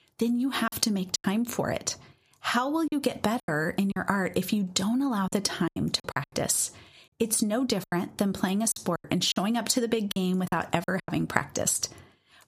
then you have to make time for it. How will you get better in your art if you don't allow the time to practice? It's no different than playing a sport and showing up to the big game without ever having practiced.